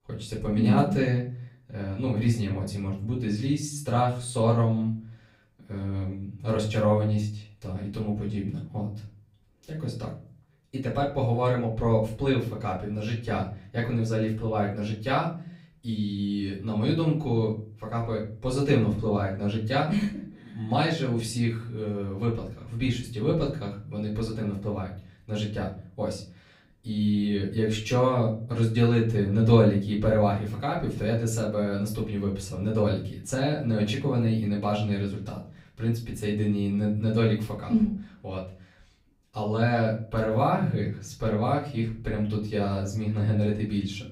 хочеться поміняти. Mm-hmm. Е, ну, Різні емоції можуть бути: злість, страх, сором, е, розчарованість та, і тому подібне. от, Якось так. І тепер поговоримо про вплив факапів на життя, як вони взагалі впливають на життя. І на мою думку, факапи позитивно впливають на життя майже у всіх е- випадках, в більшості випадках вони позитивно впливають на життя. Ось. І якщо розділити недоліки і переваги факапів, то я для себе наступні виписав недоліки. Це неочікуваний і небажаний результат. В принципі, це єдиний недолік факапу. От. Але переваги, з переваг їх прям тут я зміг нагенерити більше.